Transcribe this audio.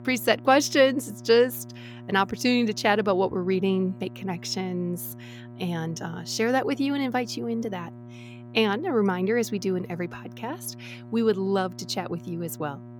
preset questions. It's just an opportunity to chat about what we're reading, make connections, and uh, share that with you and invite you into that. And a reminder, as we do in every podcast, we would love to chat with you as well.